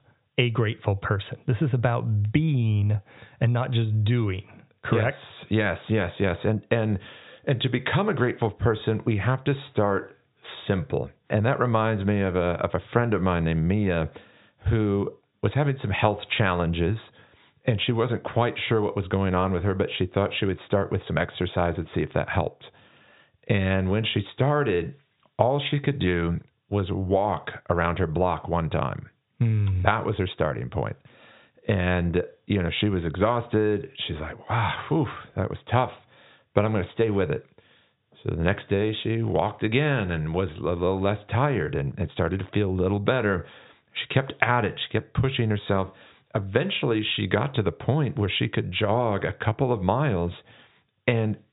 a grateful person. This is about being and not just doing, correct? Yes, yes, yes. yes. And and and to become a grateful person, we have to start simple and that reminds me of a, of a friend of mine named mia who was having some health challenges and she wasn't quite sure what was going on with her but she thought she would start with some exercise and see if that helped and when she started all she could do was walk around her block one time mm. that was her starting point point. and you know she was exhausted she's like wow whew, that was tough but i'm going to stay with it the next day she walked again and was a little less tired and it started to feel a little better she kept at it she kept pushing herself eventually she got to the point where she could jog a couple of miles and